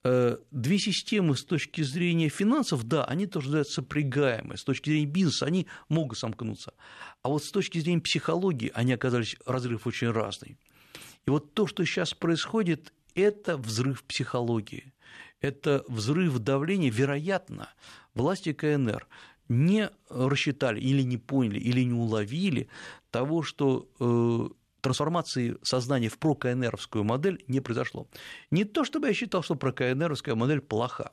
Две системы с точки зрения финансов, да, они тоже дают сопрягаемые. С точки зрения бизнеса они могут сомкнуться. А вот с точки зрения психологии они оказались разрыв очень разный. И вот то, что сейчас происходит, это взрыв психологии, это взрыв давления. Вероятно, власти КНР не рассчитали или не поняли, или не уловили того, что трансформации сознания в прокеннервскую модель не произошло. Не то чтобы я считал, что прокеннервская модель плоха.